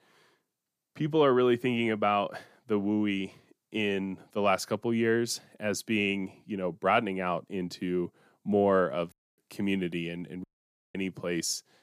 people are really thinking about the Wooi in the last couple of years as being you know broadening out into more of community and, and any place